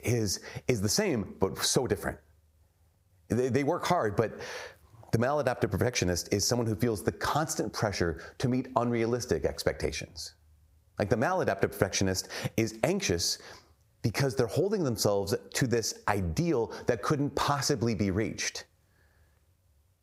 is is the same but so different they, they work hard but the maladaptive perfectionist is someone who feels the constant pressure to meet unrealistic expectations like the maladaptive perfectionist is anxious because they're holding themselves to this ideal that couldn't possibly be reached.